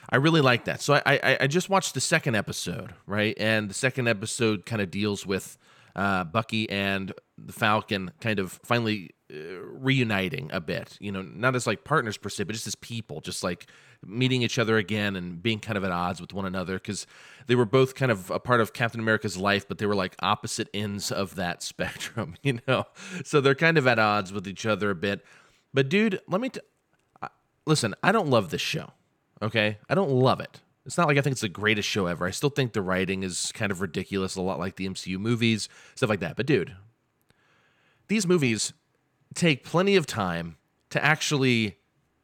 i really like that so i i, I just watched the second episode right and the second episode kind of deals with uh, Bucky and the Falcon kind of finally uh, reuniting a bit, you know, not as like partners per se, but just as people, just like meeting each other again and being kind of at odds with one another because they were both kind of a part of Captain America's life, but they were like opposite ends of that spectrum, you know? So they're kind of at odds with each other a bit. But, dude, let me t- I- listen, I don't love this show. Okay. I don't love it. It's not like I think it's the greatest show ever. I still think the writing is kind of ridiculous, a lot like the MCU movies, stuff like that. But dude, these movies take plenty of time to actually,